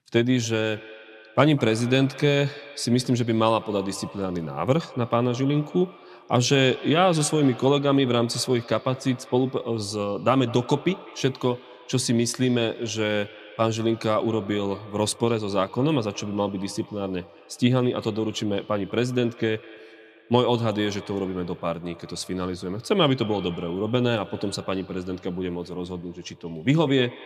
vtedy, že pani prezidentke si myslím, že by mala podať disciplinárny návrh na pána Žilinku a že ja so svojimi kolegami v rámci svojich kapacít spolu dáme dokopy všetko, čo si myslíme, že pán Žilinka urobil v rozpore so zákonom a za čo by mal byť disciplinárne stíhaný a to doručíme pani prezidentke. Môj odhad je, že to urobíme do pár dní, keď to sfinalizujeme. Chceme, aby to bolo dobre urobené a potom sa pani prezidentka bude môcť rozhodnúť, či tomu vyhovie